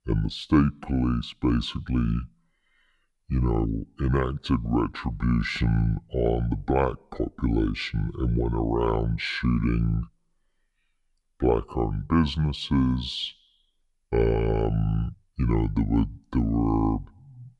and the state police basically you know enacted retribution on the black population and went around shooting black-owned businesses um, you know there were there were